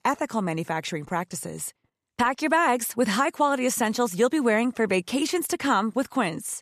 ethical manufacturing practices. Pack your bags with high-quality essentials you'll be wearing for vacations to come with Quince.